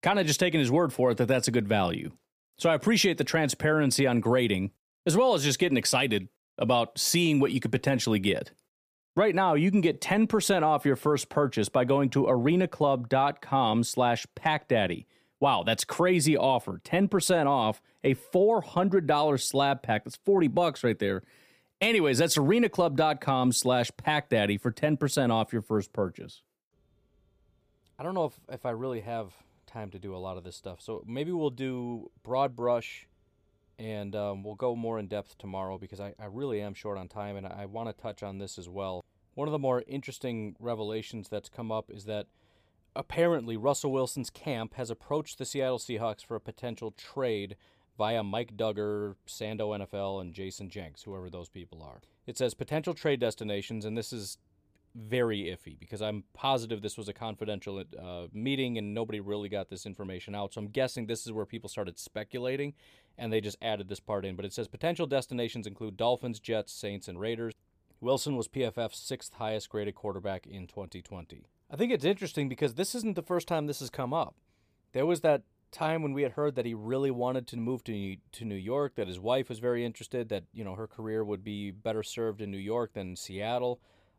kind of just taking his word for it that that's a good value. So I appreciate the transparency on grading, as well as just getting excited about seeing what you could potentially get. Right now, you can get 10% off your first purchase by going to arenaclub.com slash packdaddy. Wow, that's crazy offer. 10% off a $400 slab pack. That's 40 bucks right there. Anyways, that's arenaclub.com slash packdaddy for 10% off your first purchase. I don't know if, if I really have time to do a lot of this stuff. So maybe we'll do broad brush and um, we'll go more in depth tomorrow because I, I really am short on time and I want to touch on this as well. One of the more interesting revelations that's come up is that apparently Russell Wilson's camp has approached the Seattle Seahawks for a potential trade via Mike Duggar, Sando NFL, and Jason Jenks, whoever those people are. It says potential trade destinations, and this is. Very iffy because I'm positive this was a confidential uh, meeting and nobody really got this information out. So I'm guessing this is where people started speculating, and they just added this part in. But it says potential destinations include Dolphins, Jets, Saints, and Raiders. Wilson was PFF's sixth highest graded quarterback in 2020. I think it's interesting because this isn't the first time this has come up. There was that time when we had heard that he really wanted to move to to New York, that his wife was very interested, that you know her career would be better served in New York than Seattle.